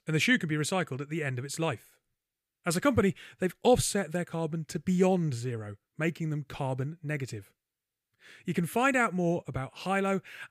and the shoe could be recycled at the end of its life. As a company, they've offset their carbon to beyond zero, making them carbon negative. You can find out more about Hilo